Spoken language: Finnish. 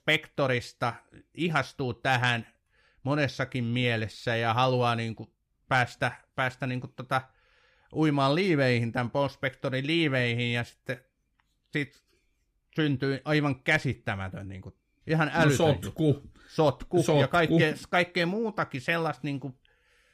ihastuu tähän monessakin mielessä, ja haluaa niin kuin, päästä, päästä niin kuin, tuota, uimaan liiveihin, tämän Paul Spectorin liiveihin, ja sitten sit syntyy aivan käsittämätön, niin kuin, ihan no, älytön Sotku. Sotku, sotku. sotku. ja kaikkea muutakin sellaista, niin